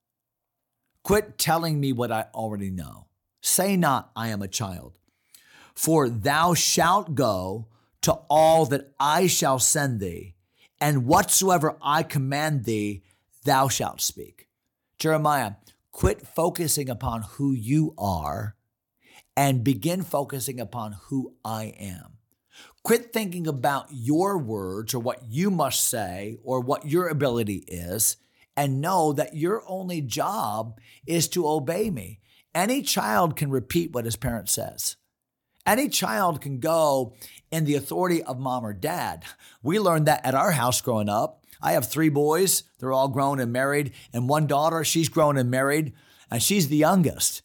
Quit telling me what I already know. Say not, I am a child. For thou shalt go to all that I shall send thee, and whatsoever I command thee, thou shalt speak. Jeremiah, quit focusing upon who you are and begin focusing upon who I am. Quit thinking about your words or what you must say or what your ability is, and know that your only job is to obey me. Any child can repeat what his parent says. Any child can go in the authority of mom or dad. We learned that at our house growing up. I have three boys, they're all grown and married, and one daughter, she's grown and married, and she's the youngest.